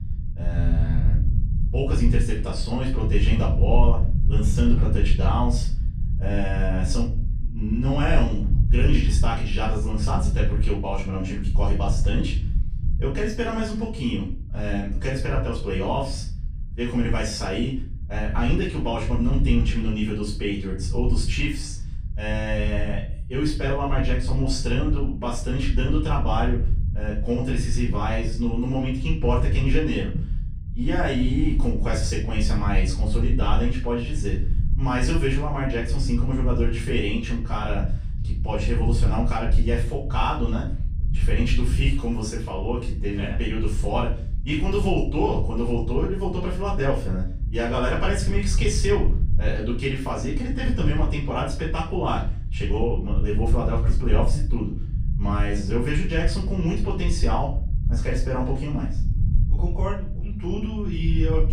É, poucas interceptações, protegendo a bola, lançando para touchdowns. É, são, não é um grande destaque de jardas lançadas até porque o Baltimore é um time que corre bastante. Eu quero esperar mais um pouquinho. É, eu quero esperar até os playoffs, ver como ele vai sair. É, ainda que o Baltimore não tenha um time no nível dos Patriots ou dos Chiefs. É, eu espero Lamar Jackson mostrando bastante, dando trabalho é, contra esses rivais no, no momento que importa, que é em janeiro. E aí, com, com essa sequência mais consolidada, a gente pode dizer. Mas eu vejo Lamar Jackson, sim, como um jogador diferente, um cara que pode revolucionar, um cara que é focado, né? Diferente do Vic, como você falou, que teve é. um período fora e quando voltou, quando voltou, ele voltou para Filadélfia, né? E a galera parece que meio que esqueceu. É, do que ele fazia, que ele teve também uma temporada espetacular Chegou, levou o Philadelphia Para os playoffs e tudo Mas eu vejo o Jackson com muito potencial Mas quero esperar um pouquinho mais Eu concordo com tudo E o